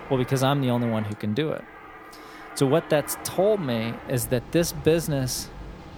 Well, because I'm the only one who can do it. So, what that's told me is that this business